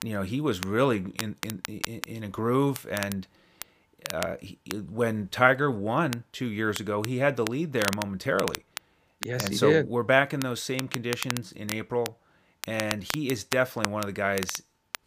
you know he was really in in in a groove. And uh, he, when Tiger won two years ago, he had the lead there momentarily yes and he so did. we're back in those same conditions in April and he is definitely one of the guys